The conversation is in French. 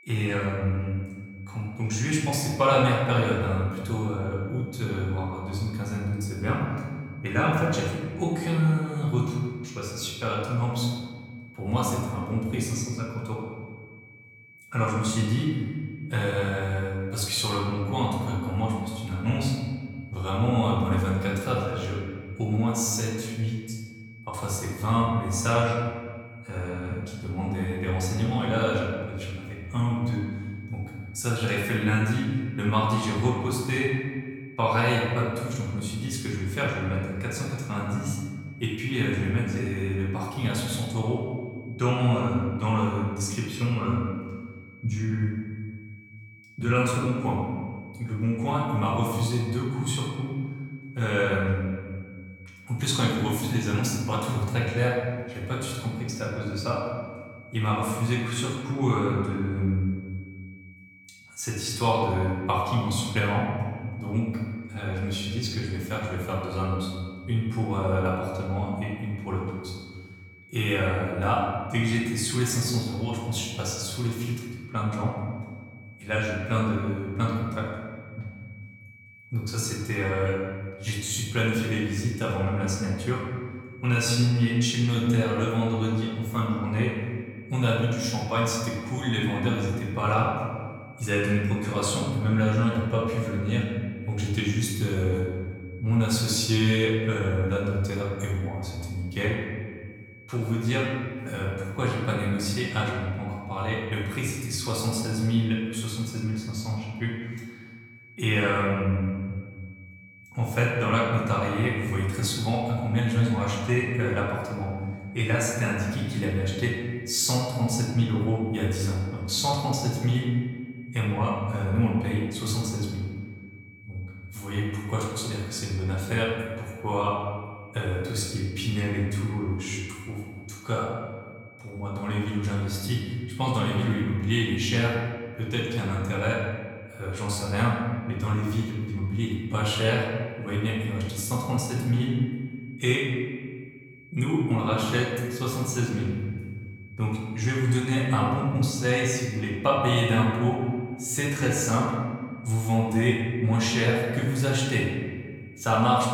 euh, quand, Donc juillet, je pense, ce pas la meilleure période. Hein. Plutôt euh, août, euh, voire deuxième quinzaine d'août, c'est bien. Et là, en fait, j'avais aucun retour. Alors, je trouve ça super étonnant, parce que pour moi, c'était un bon prix, 550 euros. Alors je me suis dit, euh, parce que sur Le Bon Coin, en tout cas, quand moi, je poste une annonce, vraiment, euh, dans les 24 heures, j'ai au moins 7-8... Parfois, c'est 20 messages euh, qui demandent des, des renseignements. Et là, j'avais, pas dit, j'en avais un ou deux. Donc, ça, j'avais fait le lundi. Le mardi, j'ai reposté. Pareil, pas de touche. Donc, je me suis dit ce que je vais faire, je vais le mettre à 490. Et puis, euh, je vais mettre les, le parking à 60 euros dans, euh, dans la description euh, du de l'annonce Le Bon Coin. Le Bon Coin, il m'a refusé deux coups sur coups. Euh, en plus, quand il vous refuse les annonces, ce n'est pas toujours très clair. Je n'avais pas tout de suite compris que c'était à cause de ça. Il m'a refusé coup sur coup euh, de cette histoire de parking en supplément. Donc, euh, je me suis dit, ce que je vais faire, je vais faire deux annonces. Une pour euh, l'appartement et une pour le box. Et euh, là, dès que j'étais sous les 500 euros, je pense que je suis passé sous les filtres de plein de gens. Et là, j'ai eu plein de, plein de contacts. Donc, ça, c'était. Euh, j'ai tout de suite planifié les visites avant même la signature. On a signé chez le notaire le vendredi en fin de journée. On a bu du champagne, c'était cool. Les vendeurs, ils n'étaient pas là. Ils avaient donné procuration et même l'agent, il n'a pas pu venir. Donc, j'étais juste euh, mon associé, euh, la notaire et moi. C'était nickel. Pour vous dire euh, pourquoi j'ai pas négocié, Ah, j'en ai pas encore parlé. Le prix, c'était 76 000 ou 76 500, je sais plus. Et euh, en fait, dans l'acte notarié, vous voyez très souvent à combien les gens ils ont acheté euh, l'appartement. Et là, c'était indiqué qu'il avait acheté 137 000 euros il y a 10 ans. Donc 137 000, et moi, euh, nous, on le paye 76 000. Donc vous voyez pourquoi je considère que c'est une bonne affaire, et pourquoi euh, tout ce qui est Pinel et tout, euh, je trouve, en tout cas pour moi, dans les villes où j'investis, je pense dans les villes où l'immobilier, il est cher, peut-être qu'il y a un intérêt, euh, j'en sais rien. Mais dans les villes où l'immobilier n'est pas cher, vous voyez bien, ils ont acheté 137 000 et nous, on le rachète 76 000. Donc, je vais vous donner un bon conseil. Si vous ne voulez pas payer d'impôts, c'est très simple. Vous vendez moins cher que vous achetez. Ça marche